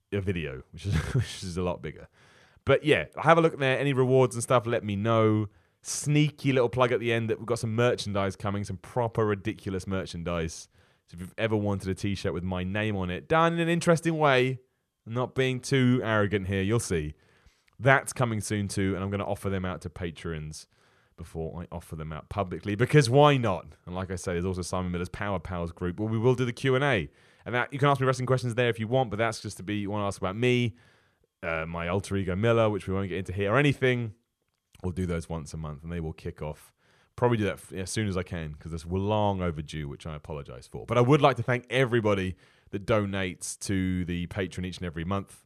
A video, which is, which is a lot bigger. But yeah, have a look there. Any rewards and stuff? Let me know. Sneaky little plug at the end that we've got some merchandise coming, some proper ridiculous merchandise. So if you've ever wanted a T-shirt with my name on it, done in an interesting way, not being too arrogant here, you'll see that's coming soon too. And I'm going to offer them out to patrons before I offer them out publicly because why not? And like I say, there's also Simon Miller's Power Pals group. Well, we will do the Q and A, and that you can ask me wrestling questions there if you want. But that's just to be you want to ask about me. Uh, my alter ego, Miller, which we won't get into here or anything, we'll do those once a month, and they will kick off. Probably do that f- as soon as I can because it's long overdue, which I apologize for. But I would like to thank everybody that donates to the patron each and every month.